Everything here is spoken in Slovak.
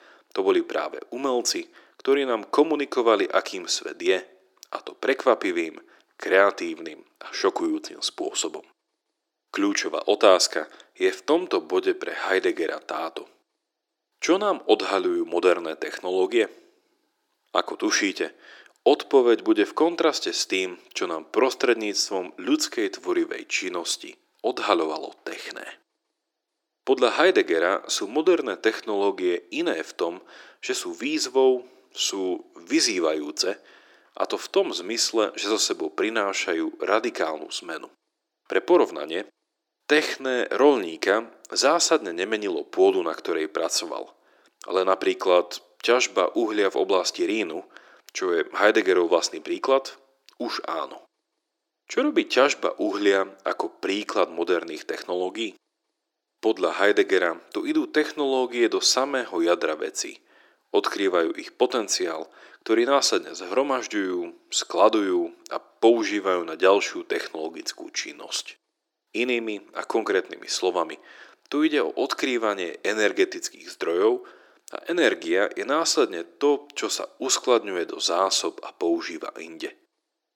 to boli práve umelci, ktorí nám komunikovali, akým svet je, a to prekvapivým, kreatívnym a šokujúcim spôsobom. Kľúčová otázka je v tomto bode pre Heideggera táto. Čo nám odhaľujú moderné technológie? Ako tušíte, odpoveď bude v kontraste s tým, čo nám prostredníctvom ľudskej tvorivej činnosti odhaľovalo techné. Podľa Heideggera sú moderné technológie iné v tom, že sú výzvou, sú vyzývajúce, a to v tom zmysle, že za sebou prinášajú radikálnu zmenu. Pre porovnanie, techné rolníka zásadne nemenilo pôdu, na ktorej pracoval. Ale napríklad ťažba uhlia v oblasti Rínu, čo je Heideggerov vlastný príklad, už áno. Čo robí ťažba uhlia ako príklad moderných technológií? Podľa Heideggera tu idú technológie do samého jadra veci. Odkrývajú ich potenciál, ktorý následne zhromažďujú, skladujú a používajú na ďalšiu technologickú činnosť. Inými a konkrétnymi slovami, tu ide o odkrývanie energetických zdrojov a energia je následne to, čo sa uskladňuje do zásob a používa inde.